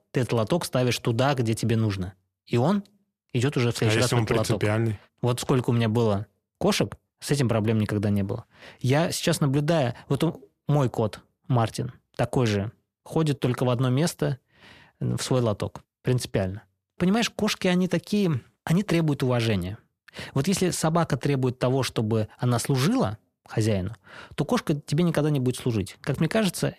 ты этот лоток ставишь туда, где тебе нужно. И он идет уже в следующий раз, а если он принципиальный? лоток. Вот сколько у меня было кошек, с этим проблем никогда не было. Я сейчас наблюдаю, вот мой кот Мартин такой же ходит только в одно место, в свой лоток, принципиально. Понимаешь, кошки они такие, они требуют уважения. Вот если собака требует того, чтобы она служила хозяину, то кошка тебе никогда не будет служить. Как мне кажется,